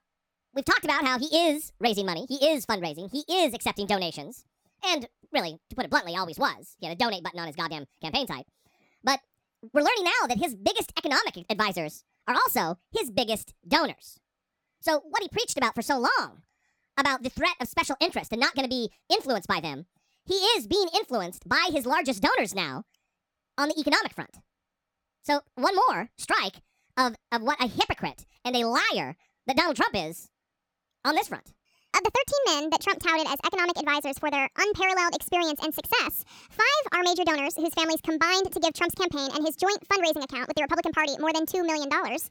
we've talked about how he is raising money. He is fundraising. He is accepting donations. And really, to put it bluntly, always was. He had a donate button on his goddamn campaign site. But we're learning now that his biggest economic advisors are also his biggest donors so what he preached about for so long about the threat of special interest and not going to be influenced by them he is being influenced by his largest donors now on the economic front so one more strike of of what a hypocrite and a liar that donald trump is on this front of the 13 men that Trump touted as economic advisors for their unparalleled experience and success, five are major donors whose families combined to give Trump's campaign and his joint fundraising account with the Republican Party more than $2 million.